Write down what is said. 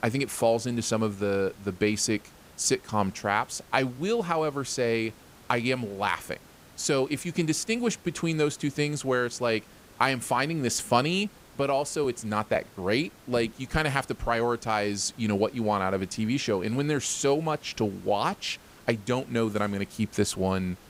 I think it falls into some of the the basic sitcom traps. I will, however, say I am laughing. So if you can distinguish between those two things, where it's like I am finding this funny, but also it's not that great. Like you kind of have to prioritize, you know, what you want out of a TV show. And when there's so much to watch, I don't know that I'm going to keep this one